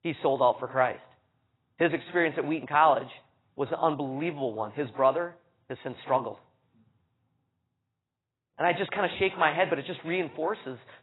He sold out for Christ. His experience at Wheaton College was an unbelievable one. His brother has since struggled and i just kind of shake my head but it just reinforces